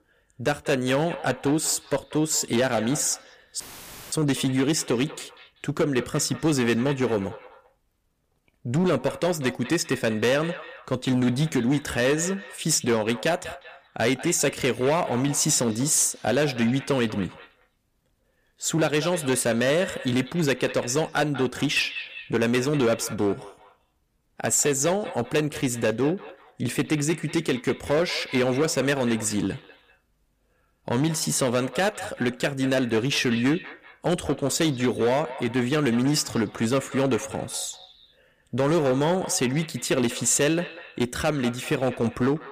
d'Artagnan, Athos, Porthos et Aramis sont des figures historiques, tout comme les principaux événements du roman. D'où l'importance d'écouter Stéphane Bern quand il nous dit que Louis XIII, fils de Henri IV, a été sacré roi en 1610 à l'âge de huit ans et demi. Sous la régence de sa mère, il épouse à 14 ans Anne d'Autriche, de la maison de Habsbourg. À 16 ans, en pleine crise d'ado, il fait exécuter quelques proches et envoie sa mère en exil. En 1624, le cardinal de Richelieu entre au conseil du roi et devient le ministre le plus influent de France. Dans le roman, c'est lui qui tire les ficelles et trame les différents complots,